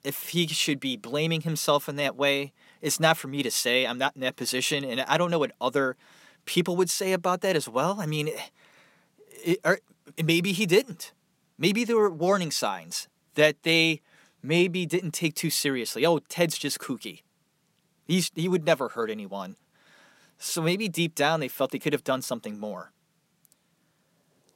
if he should be blaming himself in that way it's not for me to say i'm not in that position and i don't know what other people would say about that as well i mean it, it, maybe he didn't maybe there were warning signs that they maybe didn't take too seriously oh ted's just kooky He's, he would never hurt anyone so maybe deep down they felt they could have done something more